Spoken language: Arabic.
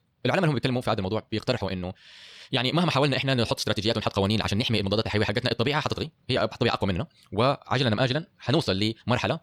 العلماء اللي هم بيتكلموا في هذا الموضوع بيقترحوا انه يعني مهما حاولنا احنا نحط استراتيجيات ونحط قوانين عشان نحمي المضادات الحيويه حقتنا الطبيعه حتطغي هي الطبيعه اقوى مننا وعجلا ام اجلا حنوصل لمرحله